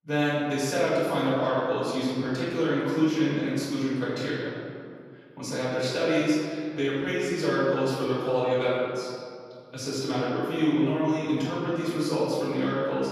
Then they set out to find their articles using particular inclusion and exclusion criteria. Once they have their studies, they appraise these articles for their quality of evidence. A systematic review will normally interpret these results from the articles